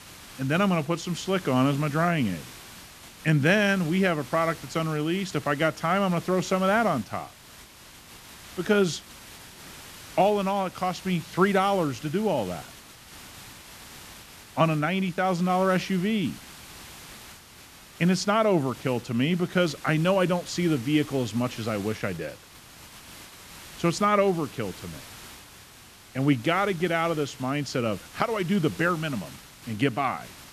And then I'm going to put some slick on as my drying aid. And then we have a product that's unreleased. If I got time, I'm going to throw some of that on top. Because all in all, it cost me $3 to do all that on a $90,000 SUV. And it's not overkill to me because I know I don't see the vehicle as much as I wish I did. So it's not overkill to me. And we got to get out of this mindset of how do I do the bare minimum and get by?